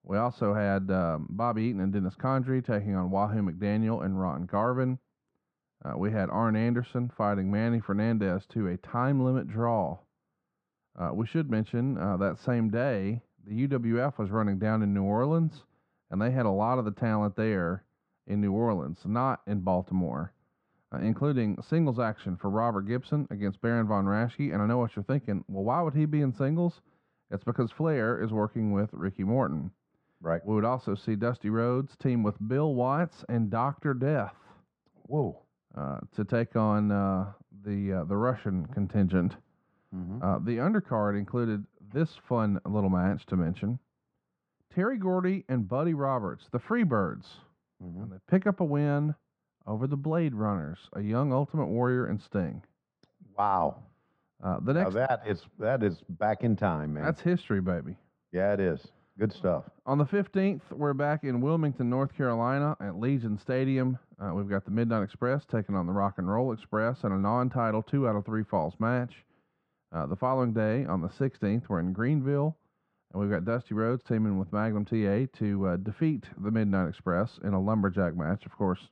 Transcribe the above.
We also had um, Bobby Eaton and Dennis Condry taking on Wahoo McDaniel and Ron Garvin. Uh, we had Arn Anderson fighting Manny Fernandez to a time limit draw. Uh, we should mention uh, that same day. The UWF was running down in New Orleans, and they had a lot of the talent there in New Orleans, not in Baltimore, uh, including singles action for Robert Gibson against Baron von Rashke. And I know what you're thinking: Well, why would he be in singles? It's because Flair is working with Ricky Morton. Right. We would also see Dusty Rhodes team with Bill Watts and Doctor Death, whoa, uh, to take on uh, the uh, the Russian contingent. Mm-hmm. Uh, the undercard included. This fun little match to mention: Terry Gordy and Buddy Roberts, the Freebirds, mm-hmm. and they pick up a win over the Blade Runners, a young Ultimate Warrior and Sting. Wow! Uh, the next now that is that is back in time, man. That's history, baby. Yeah, it is. Good stuff. On the fifteenth, we're back in Wilmington, North Carolina, at Legion Stadium. Uh, we've got the Midnight Express taking on the Rock and Roll Express and a non-title two out of three falls match. Uh, the following day on the 16th, we're in Greenville, and we've got Dusty Rhodes teaming with Magnum TA to uh, defeat the Midnight Express in a lumberjack match. Of course,